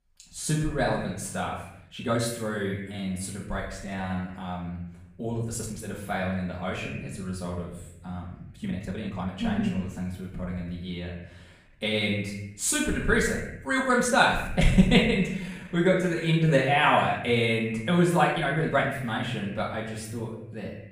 super relevant stuff. She goes through and sort of breaks down um, all of the systems that are failing in the ocean as a result of um, human activity and climate change mm-hmm. and all the things we're putting in the air, and super depressing, real grim stuff. and we got to the end of the hour, and it was like, you know, really great information. But I just thought that